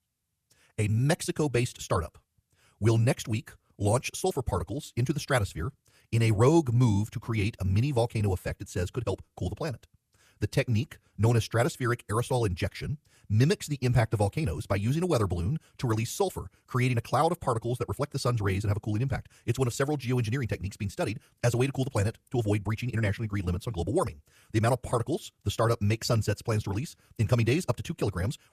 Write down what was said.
A Mexico based startup will next week launch sulfur particles into the stratosphere in a rogue move to create a mini volcano effect it says could help cool the planet. The technique, known as stratospheric aerosol injection, mimics the impact of volcanoes by using a weather balloon to release sulfur. Creating a cloud of particles that reflect the sun's rays and have a cooling impact. It's one of several geoengineering techniques being studied as a way to cool the planet to avoid breaching internationally agreed limits on global warming. The amount of particles the startup Make Sunsets plans to release in coming days, up to two kilograms,